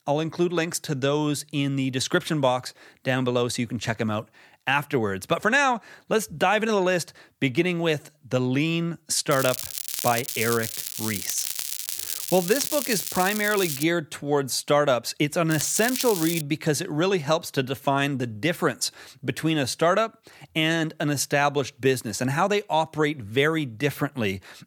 I'll include links to those in the description box down below so you can check them out afterwards. But for now, let's dive into the list beginning with The Lean Startup by Eric Ries. Well, this book is primarily geared towards startups. It's an essential read because it really helps to define the difference between a startup and an established business and how they operate very differently.